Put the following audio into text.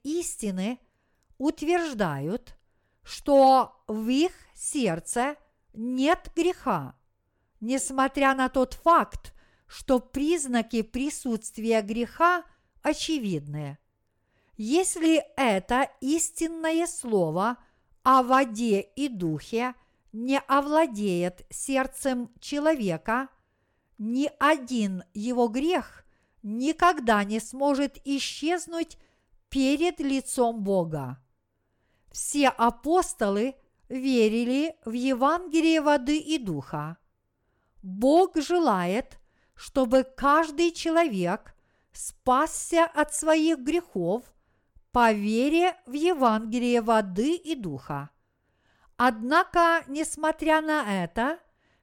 истины, утверждают, что в их сердце нет греха, несмотря на тот факт, что признаки присутствия греха очевидны. Если это истинное слово о воде и духе, не овладеет сердцем человека, ни один его грех никогда не сможет исчезнуть перед лицом Бога. Все апостолы верили в Евангелие воды и духа. Бог желает, чтобы каждый человек спасся от своих грехов по вере в Евангелие воды и духа. Однако, несмотря на это,